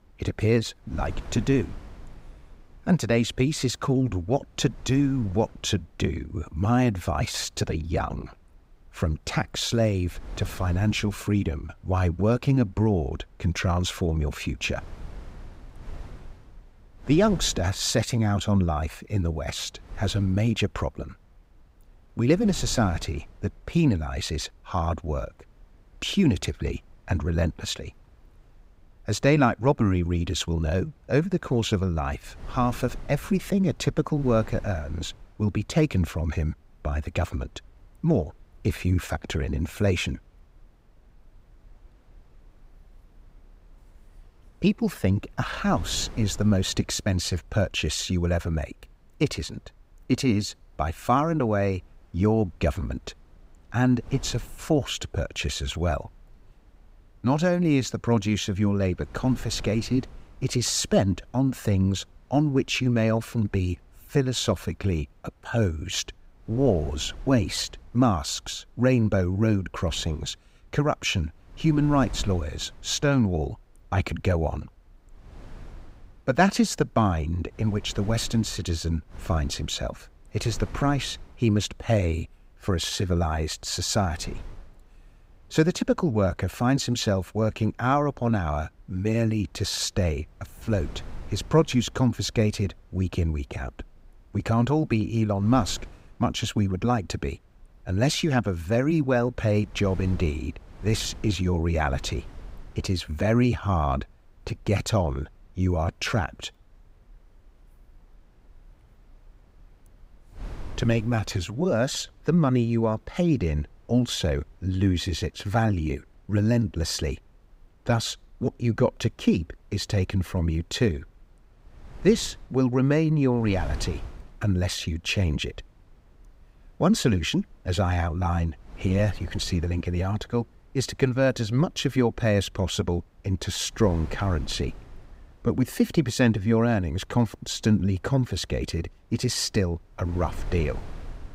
it appears, like to do. And today's piece is called What to Do, What to Do, My Advice to the Young, From Tax Slave to Financial Freedom, Why Working Abroad Can Transform Your Future. The youngster setting out on life in the West has a major problem. We live in a society that penalises hard work, punitively and relentlessly. As daylight robbery readers will know, over the course of a life, half of everything a typical worker earns will be taken from him by the government. More if you factor in inflation. People think a house is the most expensive purchase you will ever make. It isn't. It is, by far and away, your government. And it's a forced purchase as well. Not only is the produce of your labour confiscated, it is spent on things on which you may often be philosophically opposed wars, waste, masks, rainbow road crossings, corruption, human rights lawyers, stonewall. I could go on. But that is the bind in which the Western citizen finds himself. It is the price he must pay for a civilized society. So the typical worker finds himself working hour upon hour merely to stay afloat, his produce confiscated week in, week out. We can't all be Elon Musk, much as we would like to be. Unless you have a very well-paid job indeed, this is your reality. It is very hard to get on. You are trapped. To make matters worse, the money you are paid in also loses its value relentlessly. Thus, what you got to keep is taken from you, too. This will remain your reality unless you change it. One solution, as I outline here, you can see the link in the article is to convert as much of your pay as possible into strong currency but with 50% of your earnings constantly confiscated it is still a rough deal